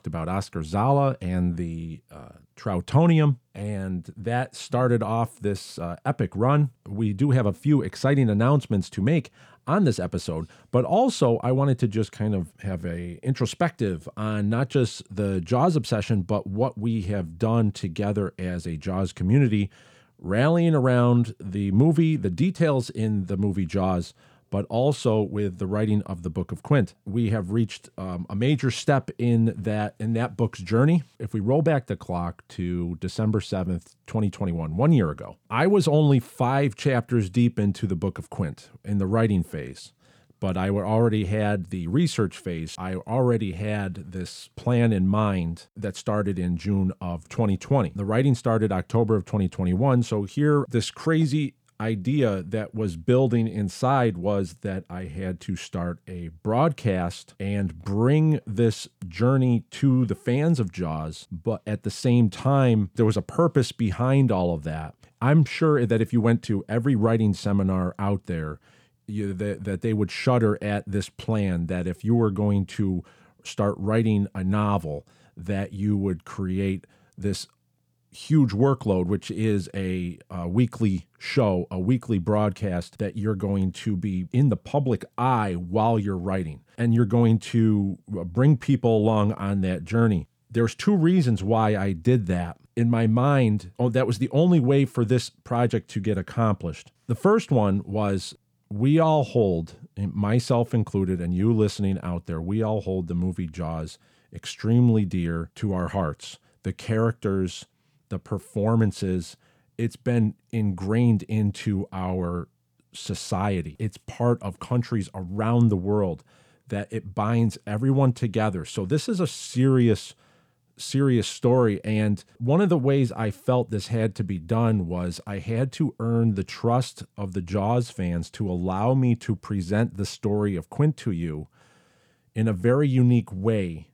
about oscar zala and the uh, troutonium and that started off this uh, epic run we do have a few exciting announcements to make on this episode but also i wanted to just kind of have a introspective on not just the jaws obsession but what we have done together as a jaws community rallying around the movie the details in the movie jaws but also with the writing of the book of quint we have reached um, a major step in that in that book's journey if we roll back the clock to december 7th 2021 one year ago i was only 5 chapters deep into the book of quint in the writing phase but i already had the research phase i already had this plan in mind that started in june of 2020 the writing started october of 2021 so here this crazy idea that was building inside was that i had to start a broadcast and bring this journey to the fans of jaws but at the same time there was a purpose behind all of that i'm sure that if you went to every writing seminar out there that they would shudder at this plan. That if you were going to start writing a novel, that you would create this huge workload, which is a, a weekly show, a weekly broadcast, that you're going to be in the public eye while you're writing, and you're going to bring people along on that journey. There's two reasons why I did that in my mind. Oh, that was the only way for this project to get accomplished. The first one was. We all hold, myself included, and you listening out there, we all hold the movie Jaws extremely dear to our hearts. The characters, the performances, it's been ingrained into our society. It's part of countries around the world that it binds everyone together. So, this is a serious. Serious story. And one of the ways I felt this had to be done was I had to earn the trust of the Jaws fans to allow me to present the story of Quint to you in a very unique way,